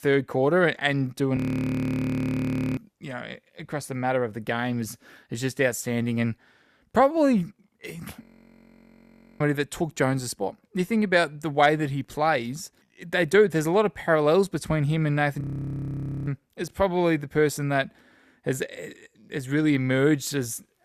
third quarter and, and do a the you know across the matter of the game is is just outstanding and probably somebody that took Jones's spot. You think about the way that he plays; they do. There's a lot of parallels between him and Nathan and it's probably the person that has has really emerged as